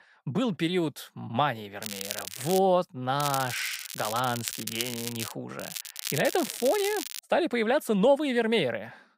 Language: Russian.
был период мании Вермеера. Вот наш голландский гений, не хуже. И на этом фоне стали появляться новые Вермееры,